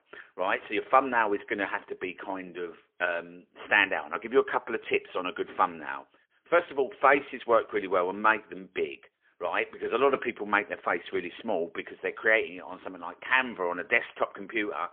right so your thumbnail is going to have to be kind of um, stand out and i'll give you a couple of tips on a good thumbnail first of all faces work really well and make them big Right, because a lot of people make their face really small because they're creating it on something like Canva on a desktop computer,